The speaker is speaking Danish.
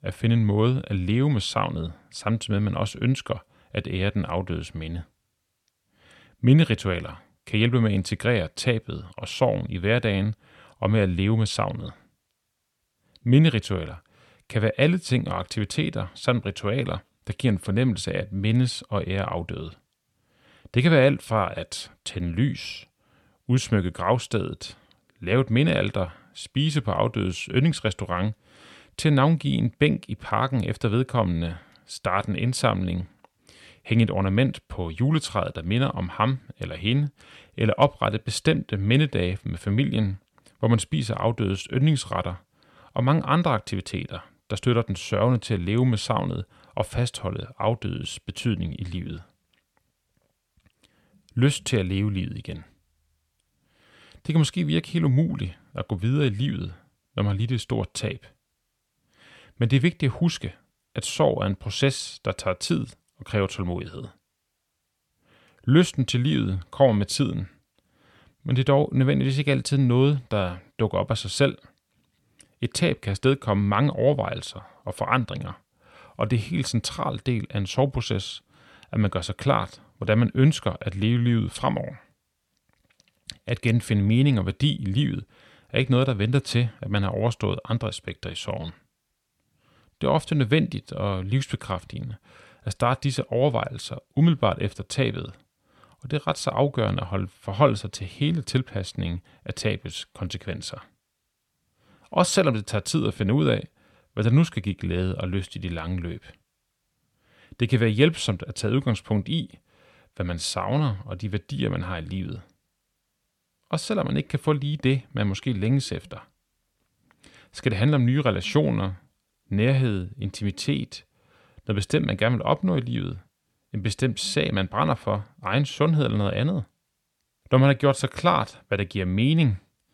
at finde en måde at leve med savnet, samtidig med at man også ønsker at ære den afdødes minde. Minderitualer kan hjælpe med at integrere tabet og sorgen i hverdagen og med at leve med savnet. Minderitualer kan være alle ting og aktiviteter samt ritualer, der giver en fornemmelse af at mindes og ære afdøde. Det kan være alt fra at tænde lys, udsmykke gravstedet, lave et mindealter, spise på afdødes yndlingsrestaurant, til at navngive en bænk i parken efter vedkommende, starte en indsamling, hænge et ornament på juletræet, der minder om ham eller hende, eller oprette bestemte mindedage med familien, hvor man spiser afdødes yndlingsretter, og mange andre aktiviteter, der støtter den sørgende til at leve med savnet og fastholde afdødes betydning i livet. Lyst til at leve livet igen det kan måske virke helt umuligt at gå videre i livet, når man har lidt et stort tab. Men det er vigtigt at huske, at sorg er en proces, der tager tid og kræver tålmodighed. Lysten til livet kommer med tiden, men det er dog nødvendigvis ikke altid noget, der dukker op af sig selv. Et tab kan afsted komme mange overvejelser og forandringer, og det er en helt centralt del af en sorgproces, at man gør så klart, hvordan man ønsker at leve livet fremover. At genfinde mening og værdi i livet er ikke noget, der venter til, at man har overstået andre aspekter i sorgen. Det er ofte nødvendigt og livsbekræftende at starte disse overvejelser umiddelbart efter tabet, og det er ret så afgørende at holde forholde sig til hele tilpasningen af tabets konsekvenser. Også selvom det tager tid at finde ud af, hvad der nu skal give glæde og lyst i de lange løb. Det kan være hjælpsomt at tage udgangspunkt i, hvad man savner og de værdier, man har i livet, og selvom man ikke kan få lige det, man måske længes efter. Skal det handle om nye relationer, nærhed, intimitet, noget bestemt, man gerne vil opnå i livet, en bestemt sag, man brænder for, egen sundhed eller noget andet? Når man har gjort så klart, hvad der giver mening,